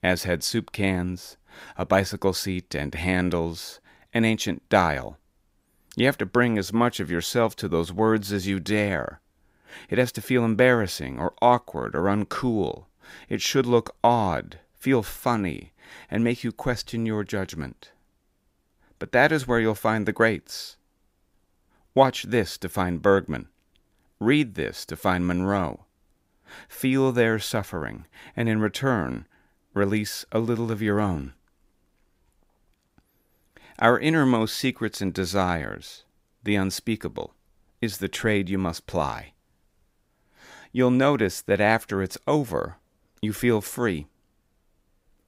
as had soup cans a bicycle seat and handles an ancient dial you have to bring as much of yourself to those words as you dare it has to feel embarrassing or awkward or uncool it should look odd feel funny and make you question your judgment but that is where you'll find the greats watch this to find bergman Read this to find Monroe. Feel their suffering, and in return, release a little of your own. Our innermost secrets and desires, the unspeakable, is the trade you must ply. You'll notice that after it's over, you feel free